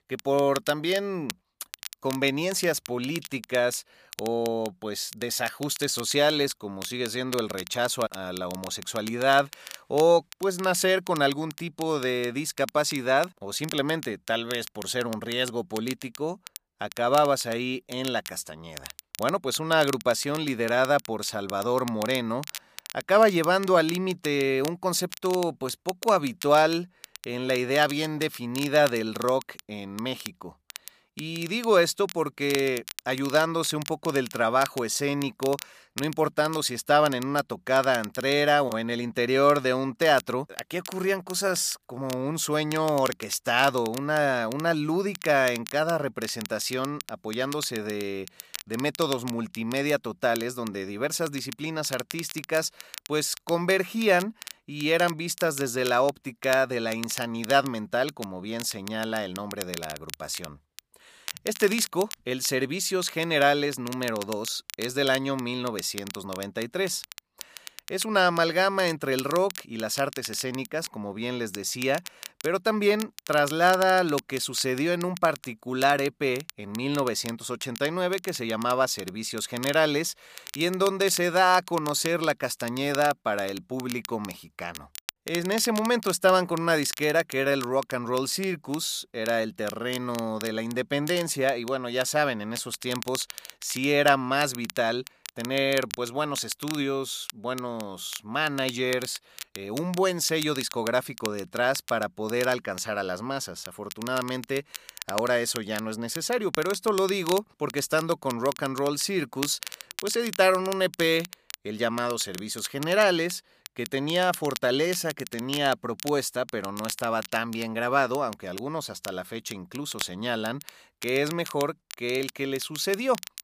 que por también conveniencias políticas o pues desajustes sociales, como sigue siendo el rechazo a la homosexualidad o pues nacer con algún tipo de discapacidad o simplemente tal vez por ser un riesgo político, acababas ahí en la Castañeda. Bueno, pues una agrupación liderada por Salvador Moreno acaba llevando al límite un concepto pues poco habitual en la idea bien definida del rock en México. Y digo esto porque ayudándose un poco del trabajo escénico, no importando si estaban en una tocada antrera o en el interior de un teatro, aquí ocurrían cosas como un sueño orquestado, una, una lúdica en cada representación apoyándose de, de métodos multimedia totales donde diversas disciplinas artísticas pues convergían y eran vistas desde la óptica de la insanidad mental, como bien señala el nombre de la agrupación. Este disco, El Servicios Generales número 2, es del año 1993. Es una amalgama entre el rock y las artes escénicas, como bien les decía, pero también traslada lo que sucedió en un particular EP en 1989 que se llamaba Servicios Generales y en donde se da a conocer la castañeda para el público mexicano. En ese momento estaban con una disquera que era el Rock and Roll Circus, era el terreno de la independencia y bueno ya saben en esos tiempos sí era más vital tener pues buenos estudios, buenos managers, eh, un buen sello discográfico detrás para poder alcanzar a las masas. Afortunadamente ahora eso ya no es necesario, pero esto lo digo porque estando con Rock and Roll Circus pues editaron un EP, el llamado Servicios Generales. Que tenía fortaleza, que tenía propuesta, pero no estaba tan bien grabado, aunque algunos hasta la fecha incluso señalan que es mejor que el que le sucedió.